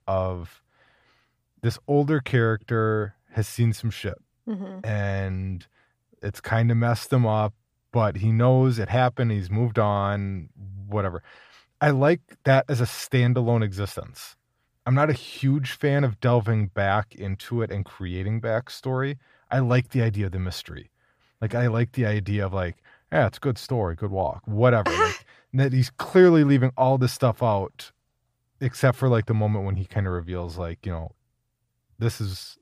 of this older character has seen some shit mm-hmm. and it's kind of messed him up but he knows it happened he's moved on whatever. I like that as a standalone existence. I'm not a huge fan of delving back into it and creating backstory. I like the idea of the mystery. Like I like the idea of like, yeah, it's a good story, good walk, whatever. like, that he's clearly leaving all this stuff out except for like the moment when he kind of reveals like, you know, this is